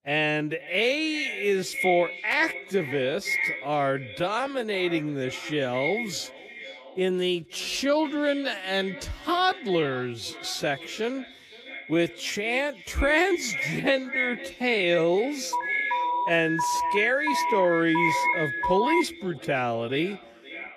and A is for Activist are dominating the shelves in the children and toddlers section. With chant transgender tales and scary stories of police brutality